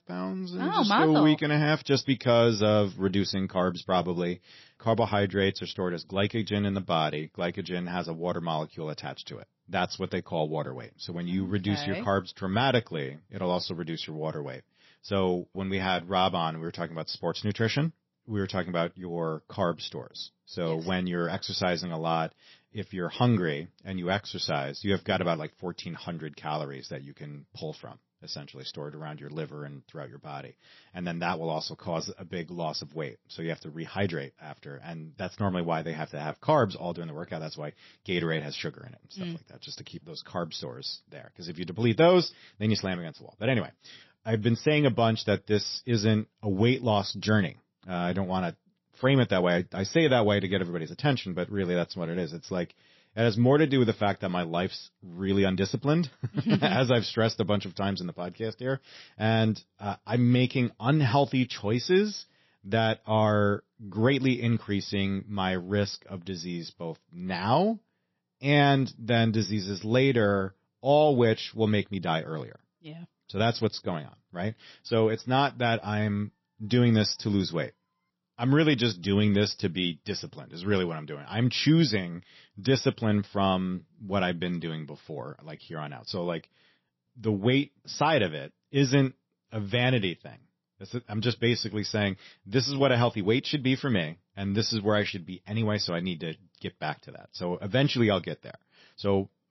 pounds oh, in just muscle. a week and a half, just because of reducing carbs. Probably, carbohydrates are stored as glycogen in the body. Glycogen has a water molecule attached to it that's what they call water weight. So when you okay. reduce your carbs dramatically, it'll also reduce your water weight. So when we had Rob on, we were talking about sports nutrition, we were talking about your carb stores. So yes. when you're exercising a lot, if you're hungry and you exercise, you have got about like 1400 calories that you can pull from Essentially stored around your liver and throughout your body. And then that will also cause a big loss of weight. So you have to rehydrate after. And that's normally why they have to have carbs all during the workout. That's why Gatorade has sugar in it and stuff mm. like that, just to keep those carb stores there. Because if you deplete those, then you slam against the wall. But anyway, I've been saying a bunch that this isn't a weight loss journey. Uh, I don't want to frame it that way. I, I say that way to get everybody's attention, but really that's what it is. It's like, it has more to do with the fact that my life's really undisciplined, mm-hmm. as I've stressed a bunch of times in the podcast here. And uh, I'm making unhealthy choices that are greatly increasing my risk of disease, both now and then diseases later, all which will make me die earlier. Yeah. So that's what's going on, right? So it's not that I'm doing this to lose weight. I'm really just doing this to be disciplined, is really what I'm doing. I'm choosing discipline from what I've been doing before, like here on out. So, like the weight side of it isn't a vanity thing. It's, I'm just basically saying, this is what a healthy weight should be for me, and this is where I should be anyway. So, I need to get back to that. So, eventually, I'll get there. So,